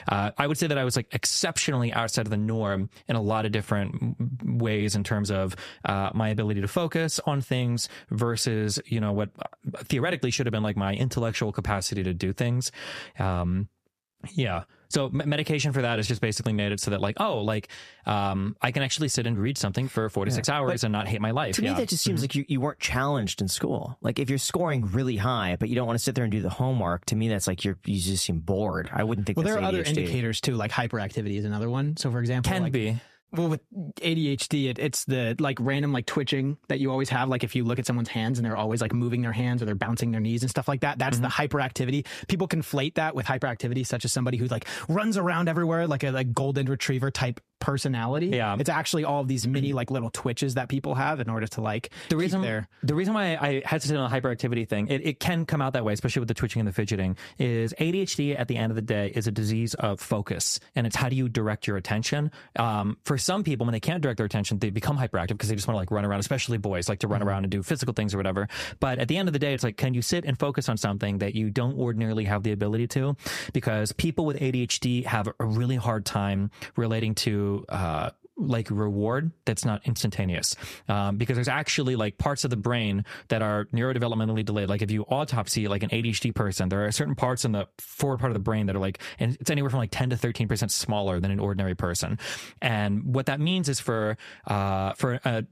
Mm. Uh, I would say that I was like exceptionally outside of the norm in a lot of different ways in terms of uh my ability to focus on things versus you know what theoretically should have been like my intellectual capacity to do things, um. Yeah. So medication for that is just basically made it so that, like, oh, like, um I can actually sit and read something for 46 yeah. hours but and not hate my life. To yeah. me, that just seems mm-hmm. like you you weren't challenged in school. Like, if you're scoring really high, but you don't want to sit there and do the homework, to me, that's like you're, you just seem bored. I wouldn't think well, that's there ADHD. are other indicators, too. Like, hyperactivity is another one. So, for example, can like- be. Well, with ADHD, it, it's the like random like twitching that you always have. Like, if you look at someone's hands and they're always like moving their hands or they're bouncing their knees and stuff like that, that's mm-hmm. the hyperactivity. People conflate that with hyperactivity, such as somebody who like runs around everywhere, like a like, golden retriever type. Personality, yeah, it's actually all of these mini, like, little twitches that people have in order to, like, the reason. Keep their... The reason why I, I hesitated on the hyperactivity thing, it, it can come out that way, especially with the twitching and the fidgeting. Is ADHD at the end of the day is a disease of focus, and it's how do you direct your attention? Um, for some people, when they can't direct their attention, they become hyperactive because they just want to like run around, especially boys like to run mm-hmm. around and do physical things or whatever. But at the end of the day, it's like, can you sit and focus on something that you don't ordinarily have the ability to? Because people with ADHD have a really hard time relating to uh like reward that's not instantaneous. Um, because there's actually like parts of the brain that are neurodevelopmentally delayed. Like if you autopsy like an ADHD person, there are certain parts in the forward part of the brain that are like, and it's anywhere from like 10 to 13% smaller than an ordinary person. And what that means is for uh for a